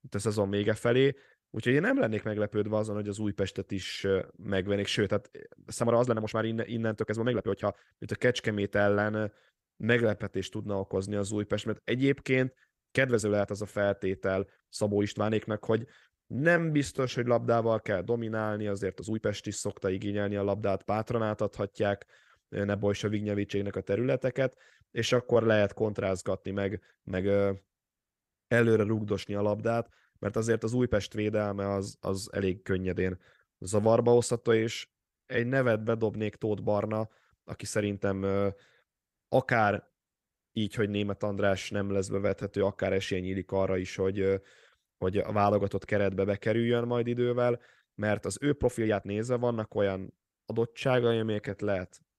itt a szezon vége felé, úgyhogy én nem lennék meglepődve azon, hogy az Újpestet is megvennék, sőt, tehát számomra az lenne most már innentől kezdve meglepő, hogyha itt a kecskemét ellen meglepetést tudna okozni az Újpest, mert egyébként kedvező lehet az a feltétel Szabó Istvánéknak, hogy nem biztos, hogy labdával kell dominálni, azért az Újpest is szokta igényelni a labdát, pátran átadhatják Nebojsa Vignyevicsének a területeket, és akkor lehet kontrázgatni meg, meg ö, előre lugdosni a labdát, mert azért az Újpest védelme az, az elég könnyedén zavarba oszható, és egy nevet bedobnék Tóth Barna, aki szerintem ö, akár így, hogy német András nem lesz bevethető, akár esély nyílik arra is, hogy, hogy a válogatott keretbe bekerüljön majd idővel, mert az ő profilját nézve vannak olyan adottságai, amelyeket lehet